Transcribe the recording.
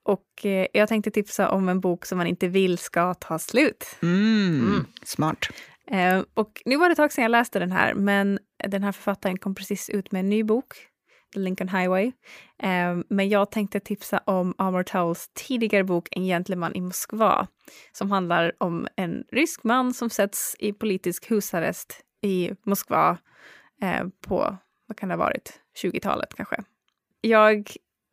Och eh, jag tänkte tipsa om en bok som man inte vill ska ta slut. Mm, mm. Smart. Eh, och nu var det ett tag sedan jag läste den här, men den här författaren kom precis ut med en ny bok, The Lincoln Highway. Eh, men jag tänkte tipsa om Amortals tidigare bok En gentleman i Moskva, som handlar om en rysk man som sätts i politisk husarrest i Moskva eh, på vad kan det ha varit? 20-talet kanske. Jag